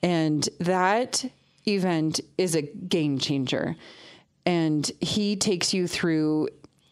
And that event is a game changer, and he takes you through